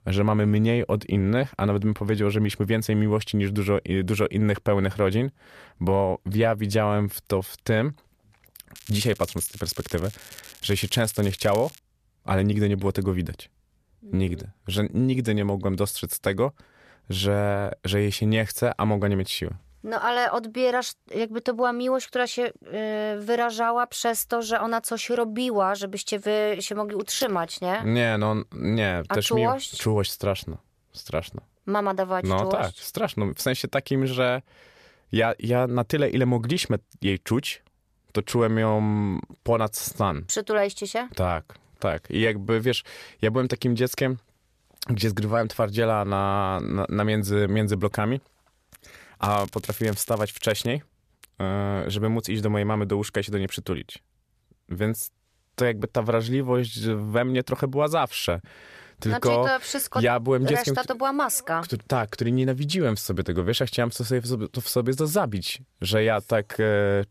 że mamy mniej od innych, a nawet bym powiedział, że mieliśmy więcej miłości niż dużo, dużo innych pełnych rodzin, bo ja widziałem to w tym, dzisiaj patrząc z tej perspektywy, że się często nie chciało, ale nigdy nie było tego widać. Nigdy. Że nigdy nie mogłem dostrzec tego, że jej że się nie chce, a mogła nie mieć siły. No ale odbierasz, jakby to była miłość, która się yy, wyrażała przez to, że ona coś robiła, żebyście wy się mogli utrzymać, nie? Nie, no nie. A też czułość? Mi... Czułość straszna, straszna. Mama dawała ci No czułość? Tak, straszną. W sensie takim, że ja, ja na tyle, ile mogliśmy jej czuć, to czułem ją ponad stan. Przytulaliście się? Tak, tak. I jakby, wiesz, ja byłem takim dzieckiem, gdzie zgrywałem twardziela na, na, na między, między blokami a potrafiłem wstawać wcześniej, żeby móc iść do mojej mamy do łóżka i się do niej przytulić. Więc to jakby ta wrażliwość we mnie trochę była zawsze. Tylko no, to wszystko ja byłem dzieckiem... Reszta to była maska. Który, tak, nie który nienawidziłem w sobie tego, wiesz? Ja chciałem to sobie w sobie, sobie zabić, że ja tak e,